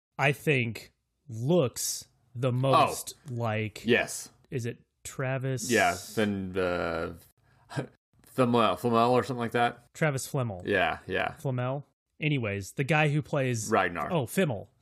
I think looks the most oh, like, yes. Is it Travis? Yes. And, the. Uh, Fimmel, Flamel or something like that Travis Fimmel Yeah yeah Flamel. Anyways the guy who plays Ragnar F- Oh Fimmel